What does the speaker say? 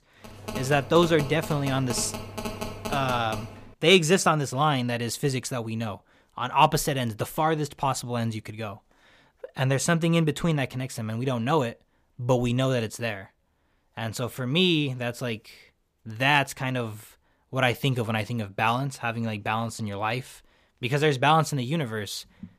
is that those are definitely on this, um, they exist on this line that is physics that we know, on opposite ends, the farthest possible ends you could go. and there's something in between that connects them, and we don't know it, but we know that it's there. and so for me, that's like, that's kind of what I think of when I think of balance, having like balance in your life because there's balance in the universe.